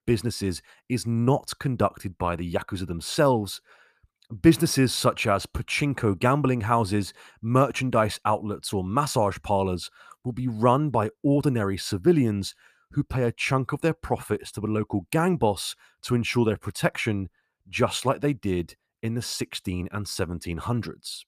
businesses is not conducted by the yakuza themselves. Businesses such as pachinko gambling houses, merchandise outlets, or massage parlours will be run by ordinary civilians who pay a chunk of their profits to the local gang boss to ensure their protection, just like they did in the 1600s and 1700s.